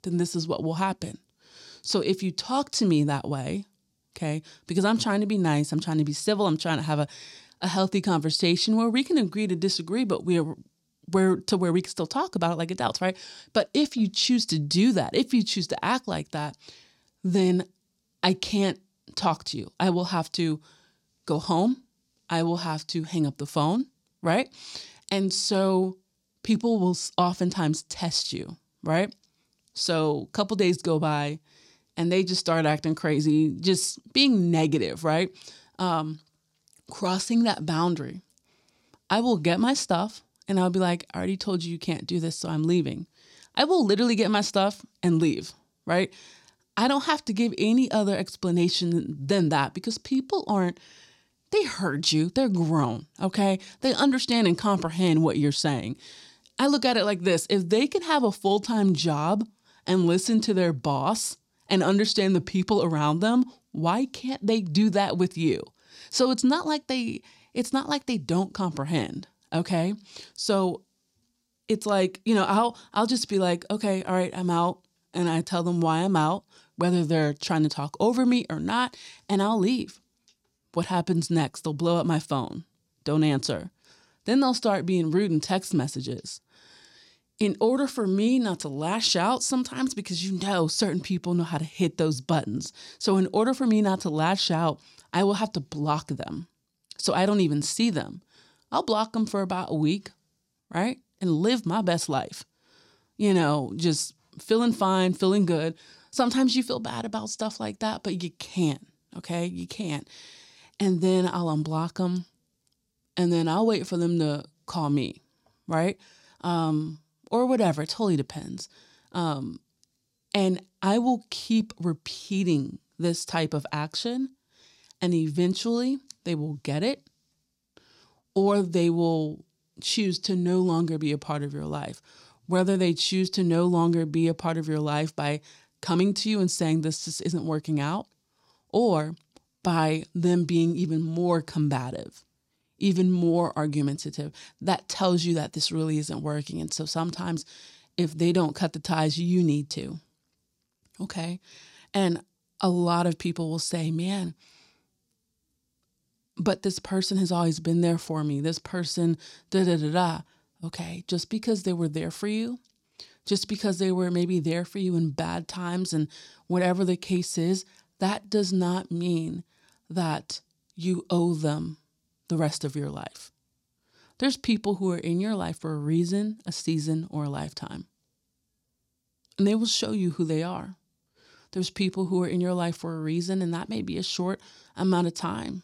then this is what will happen. So if you talk to me that way, okay? Because I'm trying to be nice, I'm trying to be civil, I'm trying to have a a healthy conversation where we can agree to disagree but we are, we're where to where we can still talk about it like adults, right? But if you choose to do that, if you choose to act like that, then I can't talk to you. I will have to go home. I will have to hang up the phone, right? And so People will oftentimes test you, right? So, a couple days go by and they just start acting crazy, just being negative, right? Um, crossing that boundary, I will get my stuff and I'll be like, I already told you you can't do this, so I'm leaving. I will literally get my stuff and leave, right? I don't have to give any other explanation than that because people aren't, they heard you, they're grown, okay? They understand and comprehend what you're saying. I look at it like this, if they can have a full-time job and listen to their boss and understand the people around them, why can't they do that with you? So it's not like they it's not like they don't comprehend, okay? So it's like, you know, I'll I'll just be like, "Okay, all right, I'm out." And I tell them why I'm out, whether they're trying to talk over me or not, and I'll leave. What happens next? They'll blow up my phone. Don't answer. Then they'll start being rude in text messages. In order for me not to lash out sometimes, because you know certain people know how to hit those buttons. So, in order for me not to lash out, I will have to block them so I don't even see them. I'll block them for about a week, right? And live my best life, you know, just feeling fine, feeling good. Sometimes you feel bad about stuff like that, but you can't, okay? You can't. And then I'll unblock them. And then I'll wait for them to call me, right, um, or whatever. It totally depends. Um, and I will keep repeating this type of action, and eventually they will get it, or they will choose to no longer be a part of your life. Whether they choose to no longer be a part of your life by coming to you and saying this just isn't working out, or by them being even more combative. Even more argumentative. That tells you that this really isn't working. And so sometimes if they don't cut the ties, you need to. Okay. And a lot of people will say, man, but this person has always been there for me. This person, da da da da. Okay. Just because they were there for you, just because they were maybe there for you in bad times and whatever the case is, that does not mean that you owe them. The rest of your life. There's people who are in your life for a reason, a season, or a lifetime. And they will show you who they are. There's people who are in your life for a reason, and that may be a short amount of time,